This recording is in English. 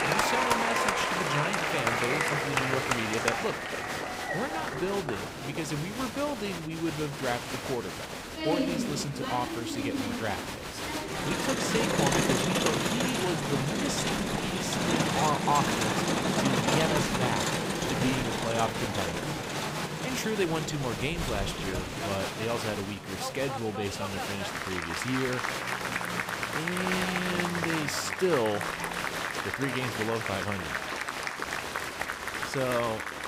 you sent a message to the giant fan base and to the New York media that look, we're not building because if we were building, we would have drafted a quarterback or at least listened to offers to get more draft picks. We took Saquon because we felt he was the missing piece in our offense to get us back to being a playoff contender. And true, they won two more games last year, but they also had a weaker schedule based on their finish the previous year. And they still were three games below 500. So